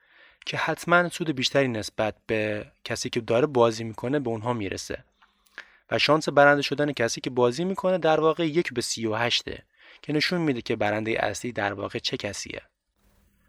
که حتما سود بیشتری نسبت به کسی که داره بازی میکنه به اونها میرسه و شانس برنده شدن کسی که بازی میکنه در واقع 1 به سی و که نشون میده که برنده اصلی در واقع چه کسیه